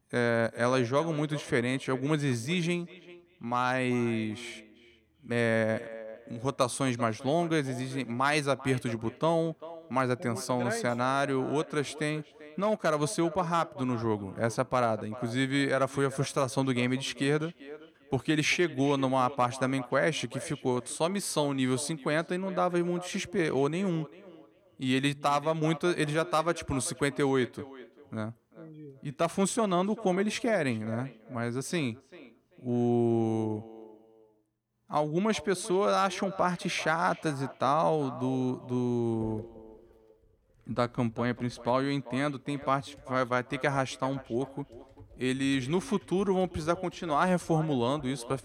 É, elas jogam muito diferente, algumas exigem mais é, rotações mais longas, exigem mais aperto de botão, mais tem atenção no cenário, outras têm. Não, cara, você upa rápido no jogo. Essa é a parada. Inclusive, era, foi a frustração do game de esquerda, porque ele chegou numa parte da main quest que ficou só missão nível 50 e não dava muito XP ou nenhum. E ele tava muito, ele já tava tipo no 58, né? Entendi. E tá funcionando como eles querem, né? Mas assim, o algumas pessoas acham partes chatas e tal do, do... da campanha principal, E eu entendo, tem parte vai vai ter que arrastar um pouco. Eles no futuro vão precisar continuar reformulando isso para